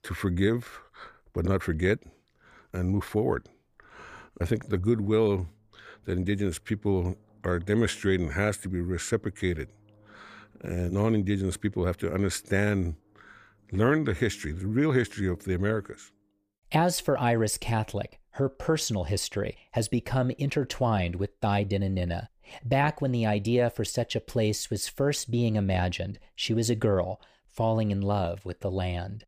to forgive, but not forget, and move forward. I think the goodwill that Indigenous people are demonstrating has to be reciprocated. And non-Indigenous people have to understand, learn the history, the real history of the Americas. As for Iris Catholic, her personal history has become intertwined with thai Nina back when the idea for such a place was first being imagined she was a girl falling in love with the land